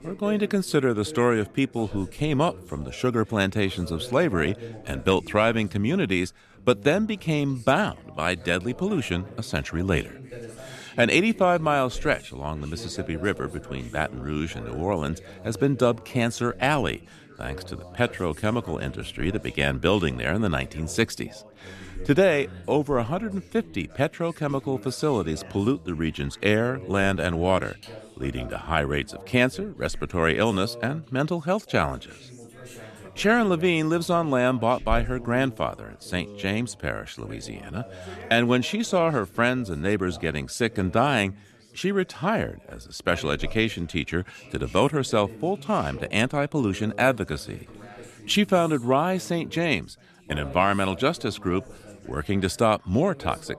we're going to consider the story of people who came up from the sugar plantations of slavery and built thriving communities, but then became bound by deadly pollution a century later. An 85-mile stretch along the Mississippi River between Baton Rouge and New Orleans has been dubbed Cancer Alley, thanks to the petrochemical industry that began building there in the 1960s. Today, over 150 petrochemical facilities pollute the region's air, land, and water, leading to high rates of cancer, respiratory illness, and mental health challenges. Sharon Levine lives on land bought by her grandfather in St. James Parish, Louisiana. And when she saw her friends and neighbors getting sick and dying, she retired as a special education teacher to devote herself full time to anti pollution advocacy. She founded Rye St. James, an environmental justice group working to stop more